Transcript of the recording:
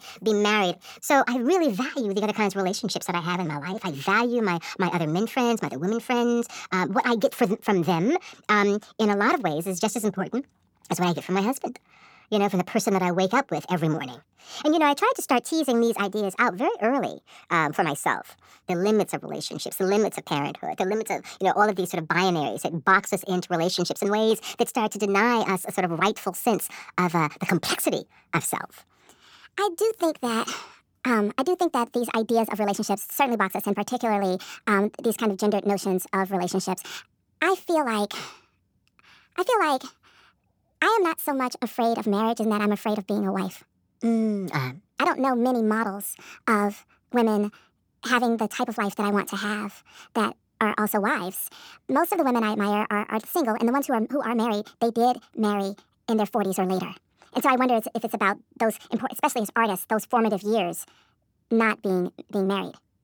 be married so i really value the other kinds of relationships that i have in my life i value my, my other men friends my other women friends um, what i get from them um, in a lot of ways is just as important as what i get from my husband you know from the person that i wake up with every morning and, you know, I tried to start teasing these ideas out very early um, for myself. The limits of relationships, the limits of parenthood, the limits of, you know, all of these sort of binaries that box us into relationships in ways that start to deny us a sort of rightful sense of uh, the complexity of self. I do think that. Um, i do think that these ideas of relationships certainly box us in particularly um, these kind of gendered notions of relationships i feel like i feel like i am not so much afraid of marriage and that i'm afraid of being a wife mm. uh-huh. i don't know many models of women having the type of life that i want to have that are also wives, most of the women I admire are are single and the ones who are who are married, they did marry in their forties or later. And so I wonder if it's about those important, especially as artists, those formative years not being being married.